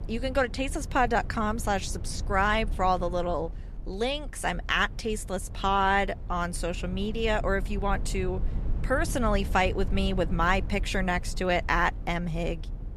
you can go to tastelesspod.com slash subscribe for all the little links. I'm at tasteless on social media, or if you want to personally fight with me with my picture next to it at M Hig